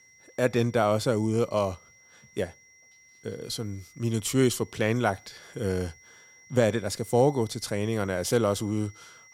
er den, der også er ude og ja, øh, sådan for planlagt øh, hvad er det, der skal foregå til træningerne, er selv også ude